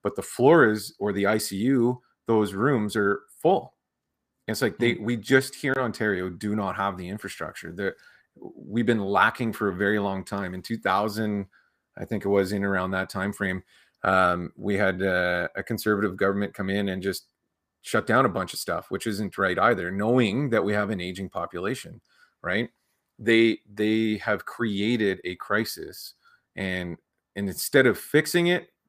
but the floor is or the ICU those rooms are full. And it's like they mm-hmm. we just here in Ontario do not have the infrastructure. They're, we've been lacking for a very long time in 2000 i think it was in around that time frame um, we had a, a conservative government come in and just shut down a bunch of stuff which isn't right either knowing that we have an aging population right they they have created a crisis and and instead of fixing it